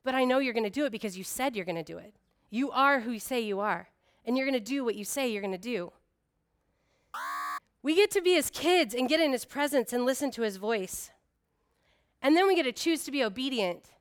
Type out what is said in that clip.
but I know you're gonna do it because you said you're gonna do it. You are who you say you are, and you're gonna do what you say you're gonna do. We get to be his kids and get in his presence and listen to his voice. And then we get to choose to be obedient